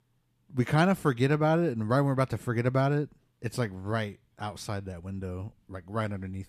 we kind of forget about it. And right when we're about to forget about it, it's like right outside that window, like right